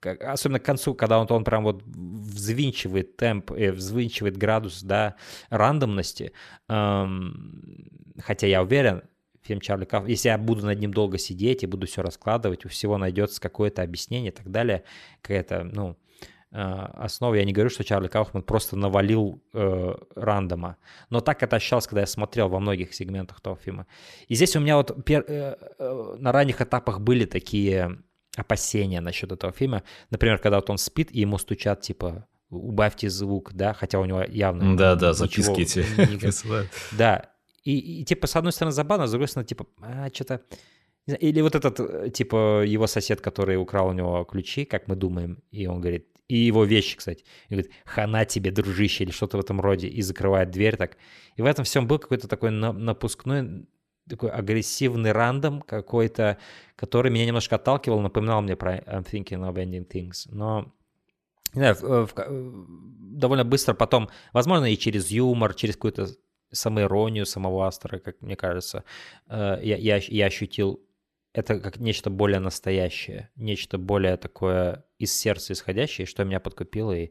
особенно к концу, когда он, он прям вот взвинчивает темп и взвинчивает градус да, рандомности. Хотя я уверен, фильм Чарли Кафф...» если я буду над ним долго сидеть и буду все раскладывать, у всего найдется какое-то объяснение и так далее к этому ну, основа. Я не говорю, что Чарли Кауфман просто навалил рандома, но так это ощущалось, когда я смотрел во многих сегментах того фильма. И здесь у меня вот на ранних этапах были такие... Опасения насчет этого фильма, например, когда вот он спит и ему стучат типа "Убавьте звук", да, хотя у него явно Да-да, да, да, запискити. Да. И типа с одной стороны забавно, а с другой стороны типа «А, что-то или вот этот типа его сосед, который украл у него ключи, как мы думаем, и он говорит, и его вещи, кстати, и говорит хана тебе дружище или что-то в этом роде и закрывает дверь так. И в этом всем был какой-то такой напускной. Такой агрессивный рандом какой-то, который меня немножко отталкивал, напоминал мне про «I'm thinking of ending things». Но, не знаю, в, в, довольно быстро потом, возможно, и через юмор, через какую-то самоиронию самого Астера, как мне кажется, я, я, я ощутил. Это как нечто более настоящее, нечто более такое из сердца исходящее, что меня подкупило и